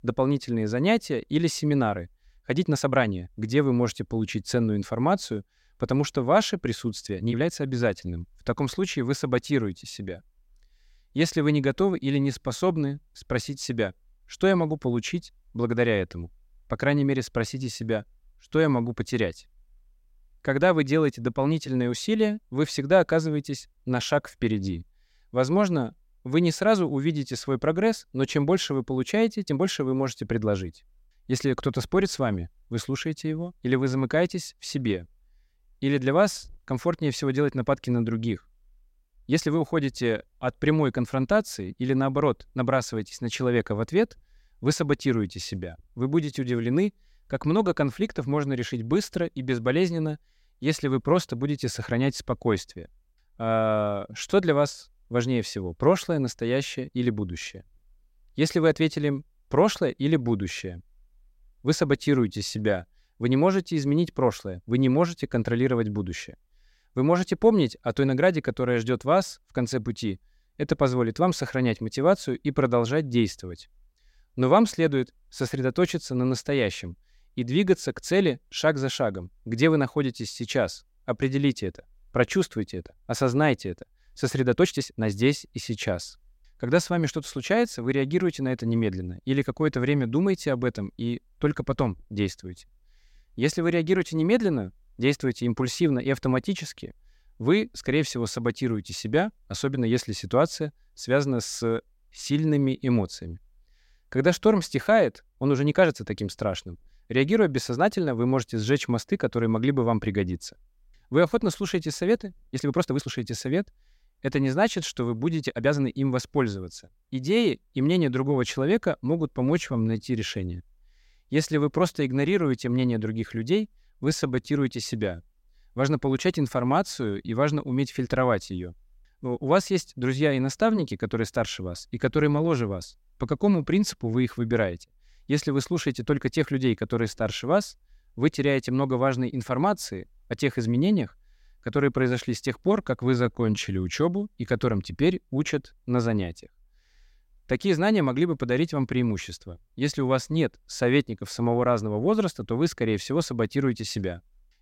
дополнительные занятия или семинары, ходить на собрания, где вы можете получить ценную информацию, потому что ваше присутствие не является обязательным. В таком случае вы саботируете себя. Если вы не готовы или не способны спросить себя, что я могу получить благодаря этому, по крайней мере, спросите себя, что я могу потерять. Когда вы делаете дополнительные усилия, вы всегда оказываетесь на шаг впереди. Возможно... Вы не сразу увидите свой прогресс, но чем больше вы получаете, тем больше вы можете предложить. Если кто-то спорит с вами, вы слушаете его, или вы замыкаетесь в себе, или для вас комфортнее всего делать нападки на других. Если вы уходите от прямой конфронтации или, наоборот, набрасываетесь на человека в ответ, вы саботируете себя. Вы будете удивлены, как много конфликтов можно решить быстро и безболезненно, если вы просто будете сохранять спокойствие. А что для вас? важнее всего, прошлое, настоящее или будущее? Если вы ответили «прошлое или будущее», вы саботируете себя. Вы не можете изменить прошлое, вы не можете контролировать будущее. Вы можете помнить о той награде, которая ждет вас в конце пути. Это позволит вам сохранять мотивацию и продолжать действовать. Но вам следует сосредоточиться на настоящем и двигаться к цели шаг за шагом. Где вы находитесь сейчас? Определите это, прочувствуйте это, осознайте это. Сосредоточьтесь на здесь и сейчас. Когда с вами что-то случается, вы реагируете на это немедленно или какое-то время думаете об этом и только потом действуете. Если вы реагируете немедленно, действуете импульсивно и автоматически, вы, скорее всего, саботируете себя, особенно если ситуация связана с сильными эмоциями. Когда шторм стихает, он уже не кажется таким страшным. Реагируя бессознательно, вы можете сжечь мосты, которые могли бы вам пригодиться. Вы охотно слушаете советы? Если вы просто выслушаете совет, это не значит, что вы будете обязаны им воспользоваться. Идеи и мнения другого человека могут помочь вам найти решение. Если вы просто игнорируете мнение других людей, вы саботируете себя. Важно получать информацию и важно уметь фильтровать ее. Но у вас есть друзья и наставники, которые старше вас и которые моложе вас. По какому принципу вы их выбираете? Если вы слушаете только тех людей, которые старше вас, вы теряете много важной информации о тех изменениях, которые произошли с тех пор, как вы закончили учебу и которым теперь учат на занятиях. Такие знания могли бы подарить вам преимущество. Если у вас нет советников самого разного возраста, то вы, скорее всего, саботируете себя.